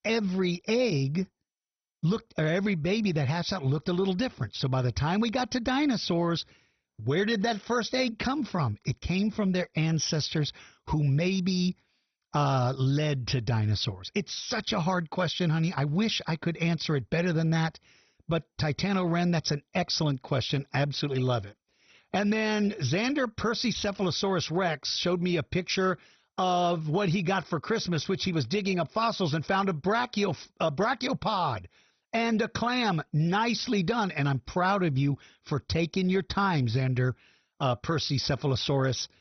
every egg looked, or every baby that hatched out looked a little different. So by the time we got to dinosaurs, where did that first egg come from? It came from their ancestors who maybe. Uh, led to dinosaurs? It's such a hard question, honey. I wish I could answer it better than that. But, Titano Wren, that's an excellent question. Absolutely love it. And then, Xander Percycephalosaurus Rex showed me a picture of what he got for Christmas, which he was digging up fossils and found a, brachio, a brachiopod and a clam nicely done. And I'm proud of you for taking your time, Xander uh, Percycephalosaurus